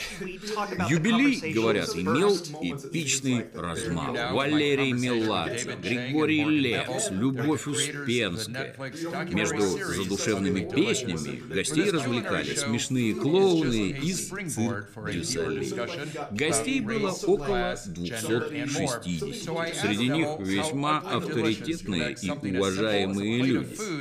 Юбилей, говорят, имел эпичный размах. Валерий Меладзе, Григорий Лепс, Любовь Успенская. Между задушевными песнями гостей развлекали смешные клоуны из цирк Дюсалей. Гостей было около 260. Среди них весьма авторитетные и уважаемые люди.